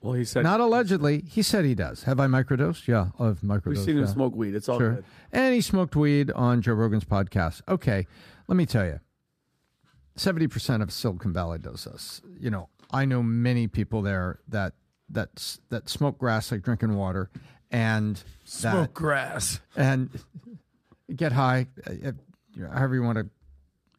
Well, he said Not he allegedly, did. he said he does. Have I microdosed? Yeah, I've microdosed. We've seen yeah. him smoke weed. It's all sure. good. And he smoked weed on Joe Rogan's podcast. Okay, let me tell you, seventy percent of Silicon Valley does this. You know, I know many people there that that's that smoke grass like drinking water, and smoke that, grass and get high. If, however, you want to